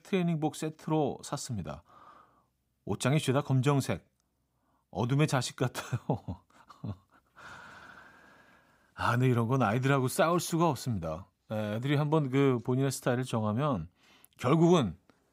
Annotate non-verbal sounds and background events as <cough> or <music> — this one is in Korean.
트레이닝복 세트로 샀습니다. 옷장이 죄다 검정색. 어둠의 자식 같아요. <laughs> 아, 근 네, 이런 건 아이들하고 싸울 수가 없습니다. 애들이 한번 그 본인의 스타일을 정하면 결국은